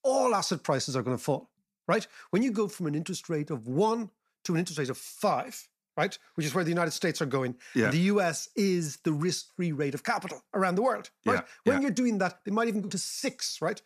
all asset prices are going to fall, right? When you go from an interest rate of one to an interest rate of five, right? Which is where the United States are going, yeah. the US is the risk free rate of capital around the world, right? Yeah. When yeah. you're doing that, they might even go to six, right?